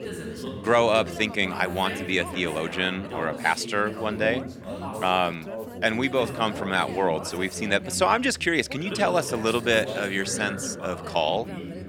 grow up thinking i want to be a theologian or a pastor one day um, and we both come from that world so we've seen that but so i'm just curious can you tell us a little bit of your sense of call